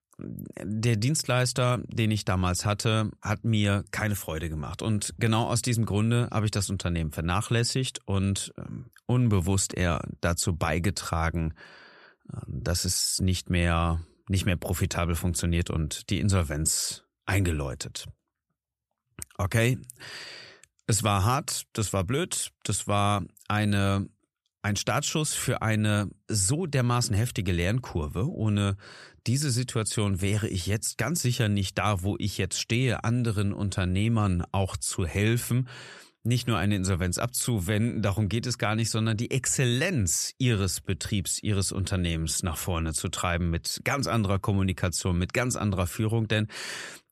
Der Dienstleister, den ich damals hatte, hat mir keine Freude gemacht. Und genau aus diesem Grunde habe ich das Unternehmen vernachlässigt und unbewusst eher dazu beigetragen, dass es nicht mehr nicht mehr profitabel funktioniert und die Insolvenz eingeläutet. Okay, es war hart, das war blöd, das war eine, ein Startschuss für eine so dermaßen heftige Lernkurve. Ohne diese Situation wäre ich jetzt ganz sicher nicht da, wo ich jetzt stehe, anderen Unternehmern auch zu helfen nicht nur eine Insolvenz abzuwenden, darum geht es gar nicht, sondern die Exzellenz ihres Betriebs, ihres Unternehmens nach vorne zu treiben mit ganz anderer Kommunikation, mit ganz anderer Führung. Denn